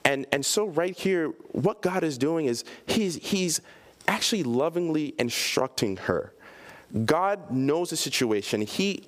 And and so right here, what God is doing is He's He's actually lovingly instructing her. God knows the situation. He